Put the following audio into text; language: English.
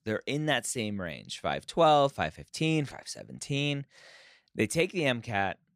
They're in that same range 512, 515, 517. They take the MCAT